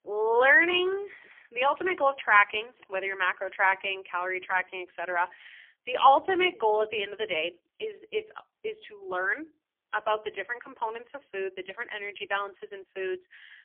learning the ultimate goal of tracking whether you're macro tracking calorie tracking etc the ultimate goal at the end of the day is it's is to learn about the different components of food, the different energy balances in foods,